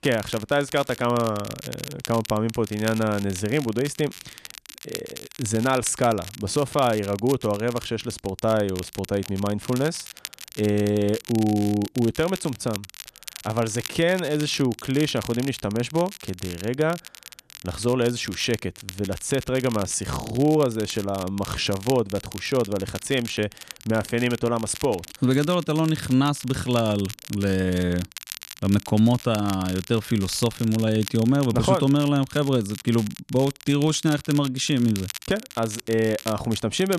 כן, עכשיו, אתה הזכרת כמה, כמה פעמים פה את עניין הנזרים, בודהיסטים. זה נע על סקאלה. בסוף ההירגעות או הרווח שיש לספורטאי או ספורטאית ממיינדפולנס הוא, הוא יותר מצומצם. אבל זה כן איזשהו כלי שאנחנו יודעים להשתמש בו כדי רגע לחזור לאיזשהו שקט ולצאת רגע מהסחרור הזה של המחשבות והתחושות והלחצים שמאפיינים את עולם הספורט. אז בגדול אתה לא נכנס בכלל ל... במקומות היותר פילוסופיים אולי הייתי אומר, ופשוט אומר להם, חבר'ה, זה כאילו, בואו תראו שנייה איך אתם מרגישים עם זה. כן, אז אנחנו משתמשים